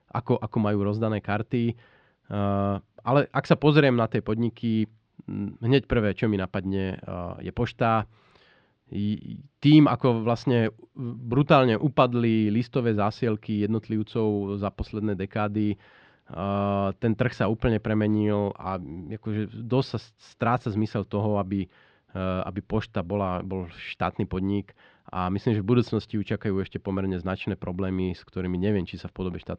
ako, ako majú rozdané karty. Ale ak sa pozriem na tie podniky, hneď prvé, čo mi napadne, je pošta. Tým, ako vlastne brutálne upadli listové zásielky jednotlivcov za posledné dekády, ten trh sa úplne premenil a dosť sa stráca zmysel toho, aby aby pošta bola, bol štátny podnik a myslím, že v budúcnosti učakajú ešte pomerne značné problémy, s ktorými neviem, či sa v podobe